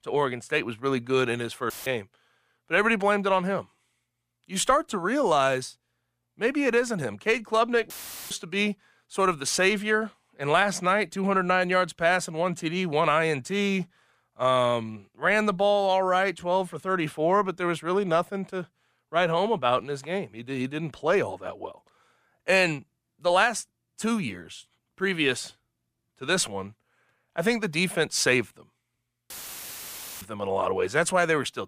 to Oregon State, was really good in his first game, but everybody blamed it on him. You start to realize maybe it isn't him. Cade Klubnik supposed to be sort of the savior, and last night, 209 yards pass and one TD, one INT, um, ran the ball all right, 12 for 34, but there was really nothing to. Right home about in his game. He, d- he didn't play all that well. And the last two years, previous to this one, I think the defense saved them. saved them in a lot of ways. That's why they were still